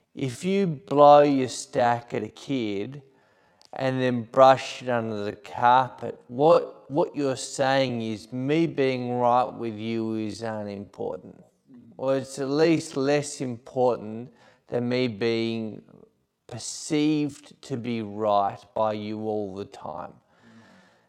If you blow your stack at a kid and then brush it under the carpet, what what you're saying is me being right with you is unimportant, or well, it's at least less important than me being. Perceived to be right by you all the time,